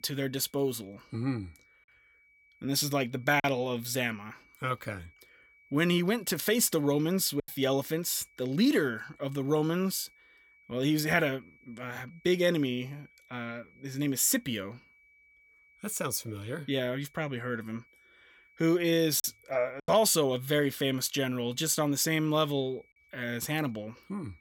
to their disposal mm-hmm. and this is like the battle of zama okay when he went to face the Romans with the elephants, the leader of the Romans, well, he had a, a big enemy. Uh, his name is Scipio. That sounds familiar. Yeah, you've probably heard of him, who is uh, is also a very famous general, just on the same level as Hannibal. Hmm.